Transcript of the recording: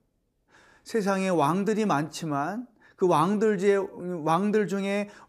세상에 왕들이 많지만 그 왕들 중에, 왕들 중에